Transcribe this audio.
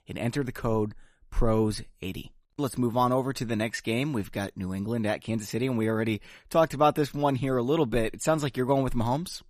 and enter the code pros80. Let's move on over to the next game. We've got New England at Kansas City, and we already talked about this one here a little bit. It sounds like you're going with Mahomes.